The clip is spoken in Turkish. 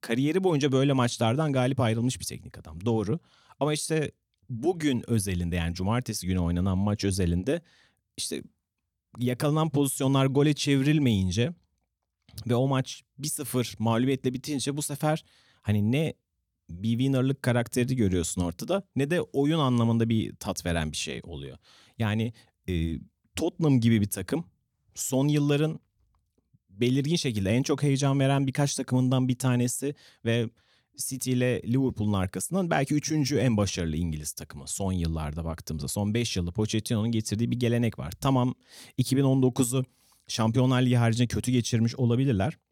kariyeri boyunca böyle maçlardan galip ayrılmış bir teknik adam. Doğru. Ama işte bugün özelinde yani cumartesi günü oynanan maç özelinde işte yakalanan pozisyonlar gole çevrilmeyince ve o maç 1-0 mağlubiyetle bitince bu sefer hani ne bir winnerlık karakteri görüyorsun ortada ne de oyun anlamında bir tat veren bir şey oluyor. Yani e, Tottenham gibi bir takım son yılların belirgin şekilde en çok heyecan veren birkaç takımından bir tanesi ve City ile Liverpool'un arkasından belki üçüncü en başarılı İngiliz takımı son yıllarda baktığımızda son 5 yılı Pochettino'nun getirdiği bir gelenek var. Tamam 2019'u Şampiyonlar Ligi haricinde kötü geçirmiş olabilirler.